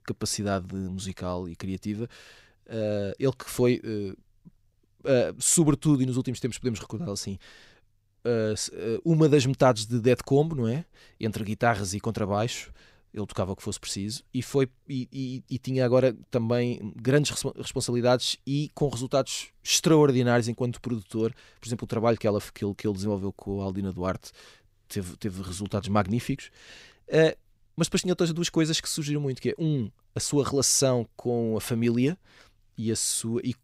capacidade musical e criativa. Uh, ele que foi, uh, uh, sobretudo, e nos últimos tempos podemos recordar assim, uh, uma das metades de dead combo, não é? Entre guitarras e contrabaixo. Ele tocava o que fosse preciso e, foi, e, e, e tinha agora também grandes responsabilidades e com resultados extraordinários enquanto produtor. Por exemplo, o trabalho que ela que ele, que ele desenvolveu com a Aldina Duarte teve, teve resultados magníficos. Uh, mas depois tinha todas as duas coisas que surgiram muito que é um a sua relação com a família e a sua e